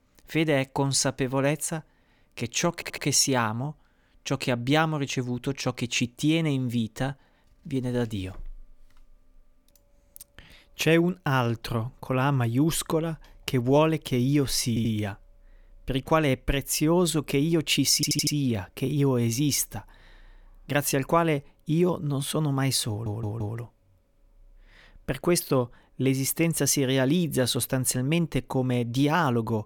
Fede è consapevolezza che ciò che siamo, ciò che abbiamo ricevuto, ciò che ci tiene in vita, viene da Dio. C'è un altro, con la A maiuscola, che vuole che io sia, per il quale è prezioso che io ci sia, che io esista grazie al quale io non sono mai solo. Per questo l'esistenza si realizza sostanzialmente come dialogo